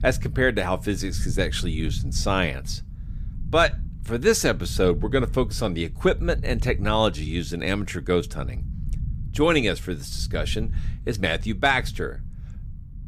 as compared to how physics is actually used in science. But for this episode, we're going to focus on the equipment and technology used in amateur ghost hunting. Joining us for this discussion is Matthew Baxter.